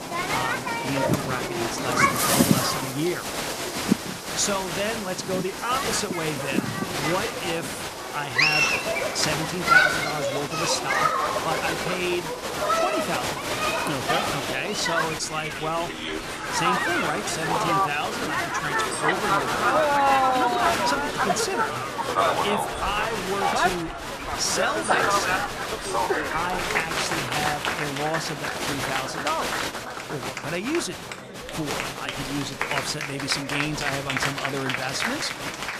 um, the income bracket if it's less than, held less than a year. So then let's go the opposite way then. What if I have $17,000 worth of a stock, but I paid $20,000 for it? Okay. Okay. So it's like, well, same thing, right? $17,000, I could transfer over, no problem. Something to consider if I were to sell that stock, I actually have a loss of that $3,000. Well, what could I use it for? I could use it to offset maybe some gains I have on some other investments,